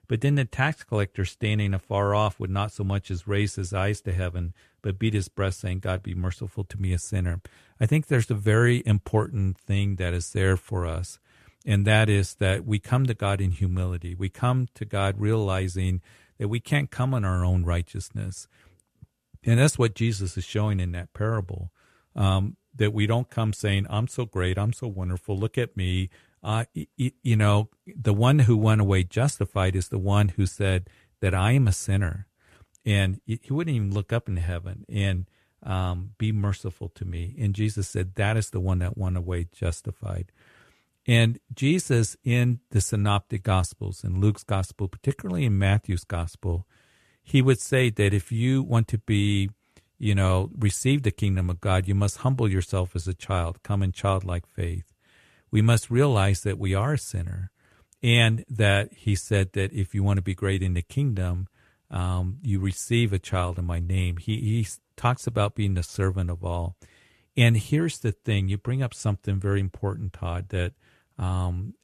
but then the tax collector standing afar off would not so much as raise his eyes to heaven but beat his breast saying god be merciful to me a sinner. i think there's a very important thing that is there for us and that is that we come to god in humility we come to god realizing that we can't come on our own righteousness and that's what jesus is showing in that parable um that we don't come saying i'm so great i'm so wonderful look at me. Uh, you know, the one who went away justified is the one who said that I am a sinner. And he wouldn't even look up in heaven and um, be merciful to me. And Jesus said, That is the one that went away justified. And Jesus, in the Synoptic Gospels, in Luke's Gospel, particularly in Matthew's Gospel, he would say that if you want to be, you know, receive the kingdom of God, you must humble yourself as a child, come in childlike faith. We must realize that we are a sinner. And that he said that if you want to be great in the kingdom, um, you receive a child in my name. He, he talks about being the servant of all. And here's the thing you bring up something very important, Todd, that um,